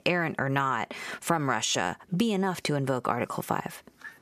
errant or not, from Russia be enough to invoke Article 5?